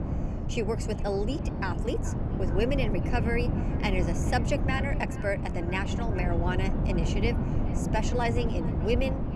She works with elite athletes, with women in recovery, and is a subject matter expert at the National Marijuana Initiative, specializing in women